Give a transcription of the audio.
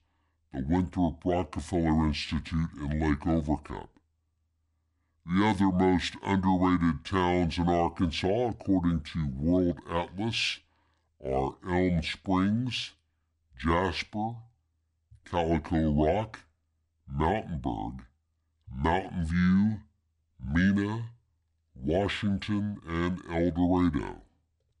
the Winthrop Rockefeller Institute in Lake Overcup. The other most underrated towns in Arkansas, according to World Atlas, are Elm Springs, Jasper, Calico Rock, Mountainburg, Mountain View, Mina, Washington, and El Dorado.